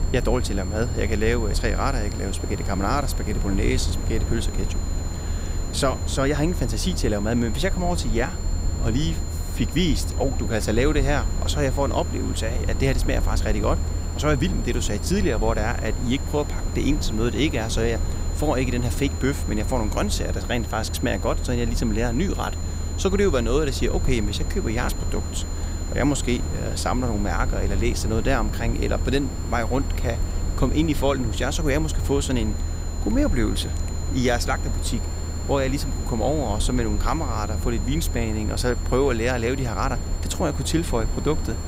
Jeg er dårlig til at lave mad. Jeg kan lave tre retter. Jeg kan lave spaghetti carbonara, spaghetti bolognese, spaghetti pølser og ketchup. Så, så jeg har ingen fantasi til at lave mad, men hvis jeg kommer over til jer, og lige fik vist, at oh, du kan altså lave det her, og så har jeg fået en oplevelse af, at det her det smager faktisk rigtig godt. Og så er jeg vild med det, du sagde tidligere, hvor det er, at I ikke prøver at pakke det ind som noget, det ikke er. Så jeg får ikke den her fake bøf, men jeg får nogle grøntsager, der rent faktisk smager godt, så jeg ligesom lærer en ny ret. Så kunne det jo være noget, der siger, okay hvis jeg køber jeres produkt, og jeg måske øh, samler nogle mærker, eller læser noget deromkring, eller på den vej rundt kan komme ind i forholdene hos jer, så kunne jeg måske få sådan en mere oplevelse i jeres slagterbutik hvor jeg ligesom kunne komme over, og så med nogle kammerater, få lidt vinsmagning, og så prøve at lære at lave de her retter, det tror jeg kunne tilføje produktet